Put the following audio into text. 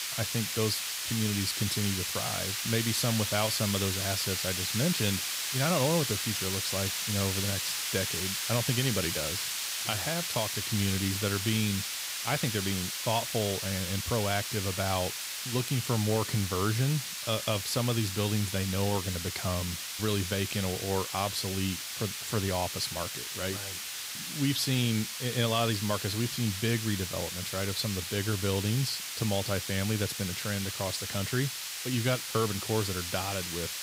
I think those communities continue to thrive. Maybe some without some of those assets I just mentioned. You know, I don't know what their future looks like. You know, over the next decade, I don't think anybody does. Yeah. I have talked to communities that are being, I think they're being thoughtful and, and proactive about. Looking for more conversion of some of these buildings, they know are going to become really vacant or obsolete for for the office market. Right? right, we've seen in a lot of these markets, we've seen big redevelopments, right, of some of the bigger buildings to multifamily. That's been a trend across the country. But you've got urban cores that are dotted with